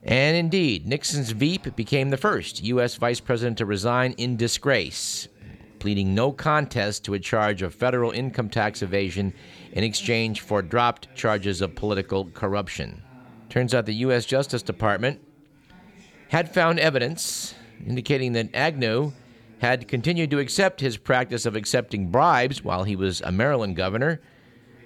And indeed, Nixon's veep became the first US Vice President to resign in disgrace. Leading no contest to a charge of federal income tax evasion in exchange for dropped charges of political corruption. Turns out the U.S. Justice Department had found evidence indicating that Agnew had continued to accept his practice of accepting bribes while he was a Maryland governor